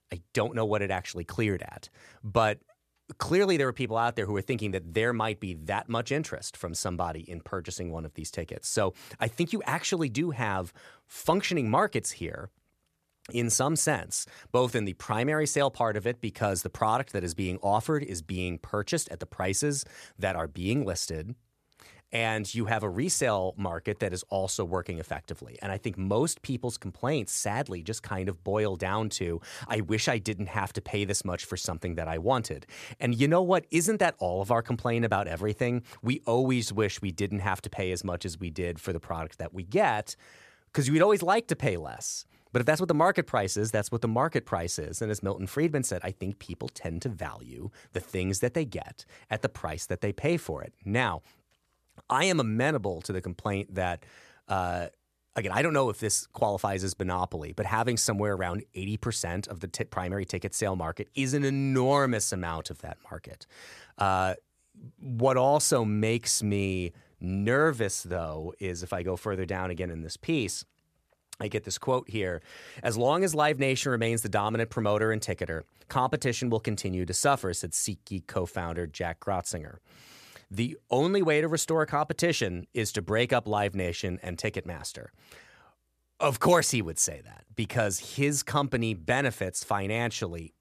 I don't know what it actually cleared at, but— Clearly, there are people out there who are thinking that there might be that much interest from somebody in purchasing one of these tickets. So, I think you actually do have functioning markets here in some sense, both in the primary sale part of it, because the product that is being offered is being purchased at the prices that are being listed. And you have a resale market that is also working effectively. And I think most people's complaints, sadly, just kind of boil down to I wish I didn't have to pay this much for something that I wanted. And you know what? Isn't that all of our complaint about everything? We always wish we didn't have to pay as much as we did for the product that we get because we'd always like to pay less. But if that's what the market price is, that's what the market price is. And as Milton Friedman said, I think people tend to value the things that they get at the price that they pay for it. Now, I am amenable to the complaint that uh, – again, I don't know if this qualifies as monopoly, but having somewhere around 80 percent of the t- primary ticket sale market is an enormous amount of that market. Uh, what also makes me nervous though is if I go further down again in this piece, I get this quote here. As long as Live Nation remains the dominant promoter and ticketer, competition will continue to suffer, said SeatGeek co-founder Jack Grotzinger. The only way to restore competition is to break up Live Nation and Ticketmaster. Of course, he would say that because his company benefits financially